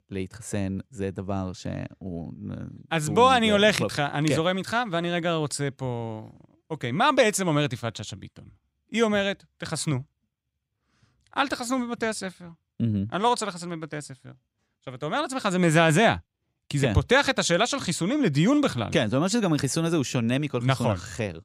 זה דבר שהוא... אז בוא, נגר, אני בוא, אני הולך איתך, כן. אני זורם איתך, ואני רגע רוצה פה... אוקיי, okay, מה בעצם אומרת יפעת שאשא ביטון? היא אומרת, תחסנו, אל תחסנו בבתי הספר. אני לא רוצה לחסן בבתי הספר. עכשיו, אתה אומר לעצמך, זה מזעזע. כי זה כן. פותח את השאלה של חיסונים לדיון בכלל. כן, זה אומר שגם החיסון הזה הוא שונה מכל נכון. חיסון אחר.